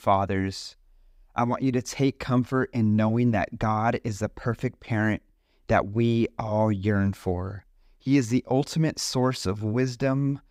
fathers, I want you to take comfort in knowing that God is the perfect parent that we all yearn for he is the ultimate source of wisdom